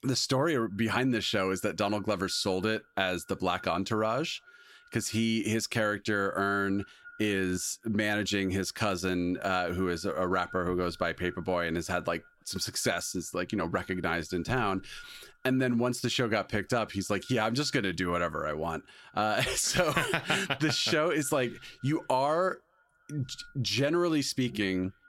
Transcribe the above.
the story behind this show is that Donald Glover sold it as the Black Entourage because he, his character, Ern, is managing his cousin, uh, who is a, a rapper who goes by Paperboy and has had like some success, is like, you know, recognized in town. And then once the show got picked up, he's like, yeah, I'm just going to do whatever I want. Uh, so the show is like, you are. Generally speaking,